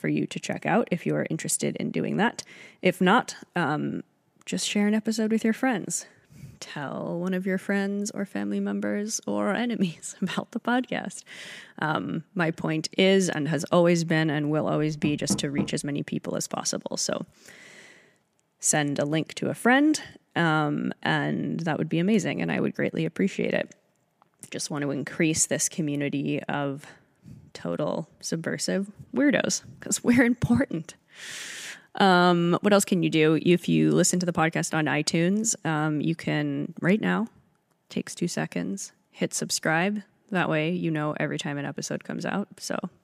you to check out if you are interested in doing that. If not, um, just share an episode with your friends. Tell one of your friends or family members or enemies about the podcast. Um, my point is and has always been and will always be just to reach as many people as possible. So send a link to a friend, um, and that would be amazing, and I would greatly appreciate it just want to increase this community of total subversive weirdos because we're important um, what else can you do if you listen to the podcast on itunes um, you can right now takes two seconds hit subscribe that way you know every time an episode comes out so